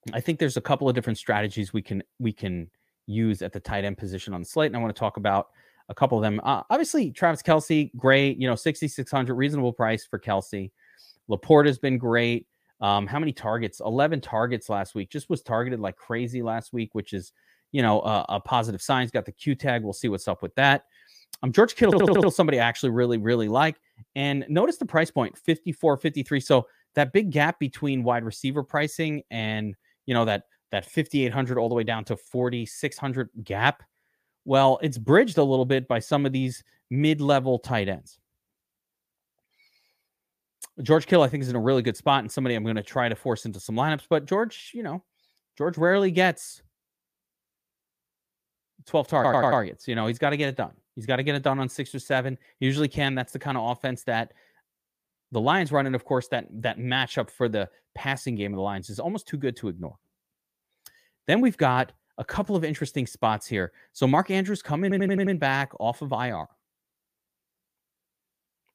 I think there's a couple of different strategies we can we can use at the tight end position on the slate, and I want to talk about a couple of them. Uh, Obviously, Travis Kelsey, great, you know, sixty six hundred, reasonable price for Kelsey. Laporte has been great um how many targets 11 targets last week just was targeted like crazy last week which is you know uh, a positive sign it's got the q tag we'll see what's up with that um george kittle somebody i actually really really like and notice the price point point: fifty four, fifty three. so that big gap between wide receiver pricing and you know that that 5800 all the way down to 4600 gap well it's bridged a little bit by some of these mid-level tight ends George Kill, I think, is in a really good spot and somebody I'm going to try to force into some lineups. But George, you know, George rarely gets 12 targets. You know, he's got to get it done. He's got to get it done on six or seven. He usually can. That's the kind of offense that the Lions run. And of course, that, that matchup for the passing game of the Lions is almost too good to ignore. Then we've got a couple of interesting spots here. So Mark Andrews coming back off of IR.